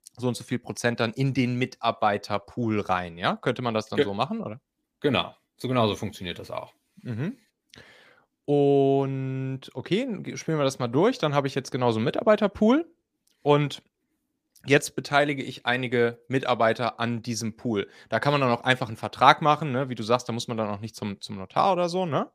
so und so viel Prozent dann in den Mitarbeiterpool rein. Ja, Könnte man das dann Ge- so machen, oder? Genau, also genau so genauso funktioniert das auch. Mhm. Und okay, spielen wir das mal durch. Dann habe ich jetzt genauso einen Mitarbeiterpool und Jetzt beteilige ich einige Mitarbeiter an diesem Pool. Da kann man dann auch einfach einen Vertrag machen, ne? wie du sagst. Da muss man dann auch nicht zum, zum Notar oder so. Ne?